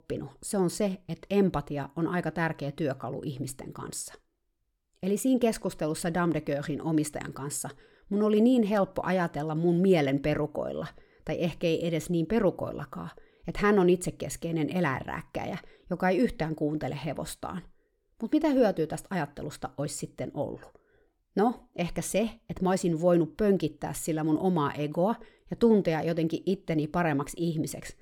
se on se, että empatia on aika tärkeä työkalu ihmisten kanssa. Eli siinä keskustelussa Damdegörin omistajan kanssa mun oli niin helppo ajatella mun mielen perukoilla, tai ehkä ei edes niin perukoillakaan, että hän on itsekeskeinen eläinrääkkäjä, joka ei yhtään kuuntele hevostaan. Mutta mitä hyötyä tästä ajattelusta olisi sitten ollut? No, ehkä se, että mä olisin voinut pönkittää sillä mun omaa egoa ja tuntea jotenkin itteni paremmaksi ihmiseksi,